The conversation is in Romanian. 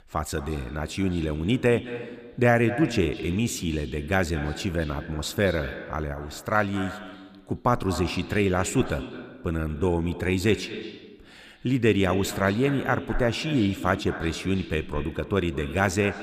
față de Națiunile Unite, de a reduce emisiile de gaze nocive în atmosferă ale Australiei cu 43% până în 2030. Liderii australieni ar putea și ei face presiuni pe producătorii de gaze